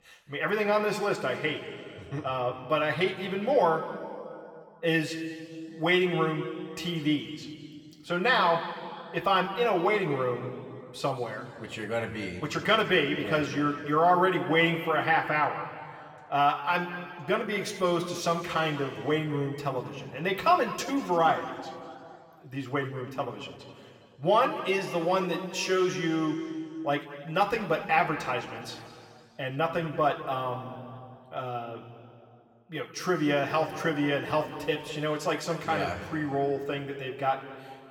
I mean, everything on this list I hate. uh, but I hate even more is waiting room TVs. So now, if I'm in a waiting room somewhere, which you're going to be, which you're going to be, because yeah. you're you're already waiting for a half hour, uh, I'm going to be exposed to some kind of waiting room television, and they come in two varieties. These waiting room televisions. One is the one that shows you like nothing but advertisements and nothing but um uh, you know trivia, health trivia, and health tips. you know it's like some kind yeah. of pre roll thing that they've got